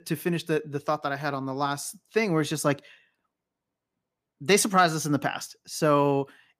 to finish the, the thought that i had on the last thing where it's just like they surprised us in the past so